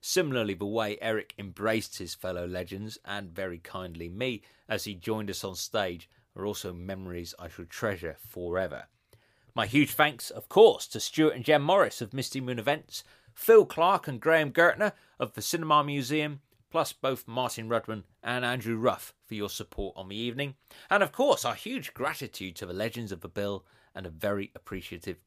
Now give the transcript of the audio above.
Similarly, the way Eric embraced his fellow legends and very kindly me as he joined us on stage are also memories I shall treasure forever. My huge thanks, of course, to Stuart and Jen Morris of Misty Moon Events, Phil Clark and Graham Gertner of the Cinema Museum. Plus, both Martin Rudman and Andrew Ruff for your support on the evening. And of course, our huge gratitude to the legends of the Bill and a very appreciative